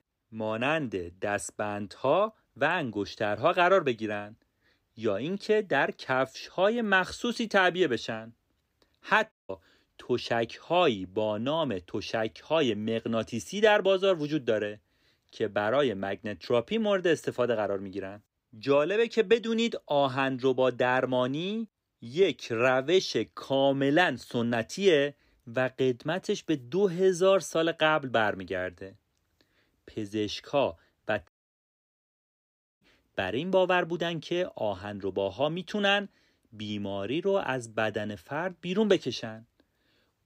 مانند دستبند ها و انگشترها قرار بگیرن یا اینکه در کفش های مخصوصی تعبیه بشن حتی تشکهایی با نام تشک های مغناطیسی در بازار وجود داره که برای مگنتراپی مورد استفاده قرار می جالبه که بدونید آهن رو با درمانی یک روش کاملا سنتیه و قدمتش به 2000 سال قبل برمیگرده. پزشکا و طبیبان بر این باور بودن که آهن رو باها میتونن بیماری رو از بدن فرد بیرون بکشن.